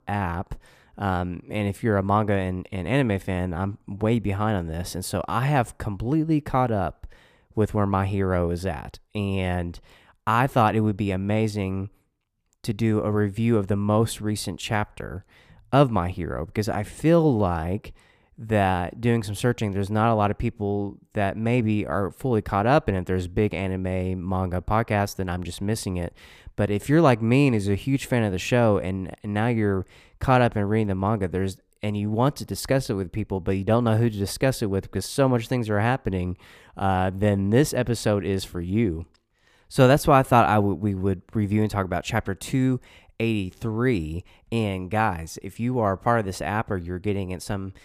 app. Um, and if you're a manga and, and anime fan, I'm way behind on this. And so I have completely caught up with where My Hero is at. And I thought it would be amazing to do a review of the most recent chapter of My Hero because I feel like that doing some searching, there's not a lot of people that maybe are fully caught up. And if there's big anime, manga podcasts, then I'm just missing it. But if you're like me and is a huge fan of the show and, and now you're. Caught up in reading the manga, there's, and you want to discuss it with people, but you don't know who to discuss it with because so much things are happening. Uh, then this episode is for you. So that's why I thought I would we would review and talk about chapter two eighty three. And guys, if you are part of this app or you're getting it some